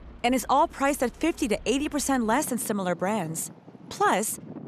And is all priced at 50 to 80% less than similar brands. Plus,